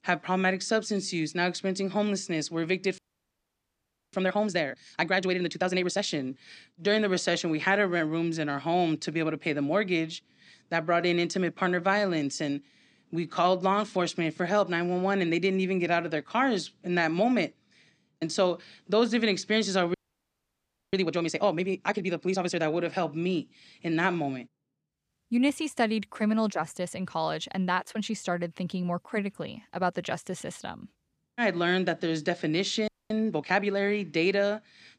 have problematic substance use, now experiencing homelessness, were evicted from their homes there. I graduated in the 2008 recession. During the recession, we had to rent rooms in our home to be able to pay the mortgage. That brought in intimate partner violence, and we called law enforcement for help, 911, and they didn't even get out of their cars in that moment. And so those different experiences are really what drove me to say, "Oh, maybe I could be the police officer that would have helped me in that moment." Eunice studied criminal justice in college and that's when she started thinking more critically about the justice system. I had learned that there's definition, vocabulary, data